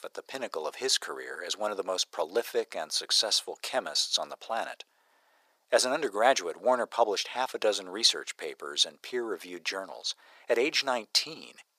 at the pinnacle of his career as one of the most prolific and successful chemists on the planet. As an undergraduate, Warner published half a dozen research papers and peer reviewed journals. At age 19,